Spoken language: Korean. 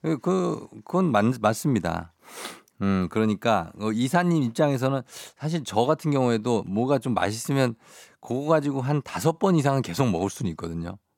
그 그건 맞, 맞습니다. 음, 그러니까, 이사님 입장에서는 사실 저 같은 경우에도 뭐가 좀 맛있으면 그거 가지고 한 다섯 번 이상은 계속 먹을 수는 있거든요.